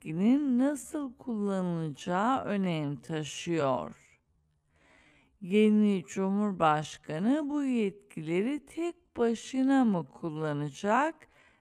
nasıl kullanılacağı önem taşıyor. Yeni cumhurbaşkanı bu yetkileri tek başına mı kullanacak,